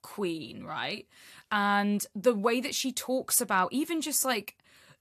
queen right and the way that she talks about even just like